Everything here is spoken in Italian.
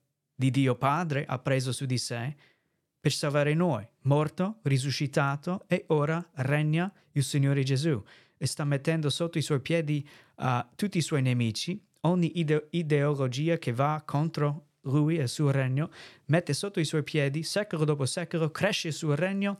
di Dio Padre ha preso su di sé, per salvare noi, morto, risuscitato e ora regna il Signore Gesù. E sta mettendo sotto i suoi piedi uh, tutti i suoi nemici, ogni ide- ideologia che va contro... Lui e il suo regno, mette sotto i suoi piedi, secolo dopo secolo cresce il suo regno